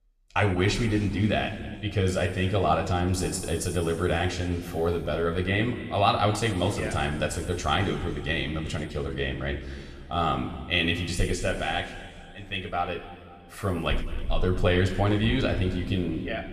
i wish we didn't do that because i think a lot of times it's it's a deliberate action for the better of the game a lot of, i would say most of yeah. the time that's like they're trying to improve the game they trying to kill their game right um, and if you just take a step back and think about it from like other players' point of views. I think you can yeah.